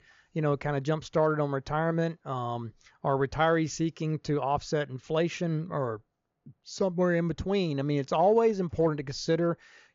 you know, kind of jump started on retirement, um, or retirees seeking to offset inflation or somewhere in between. I mean, it's always important to consider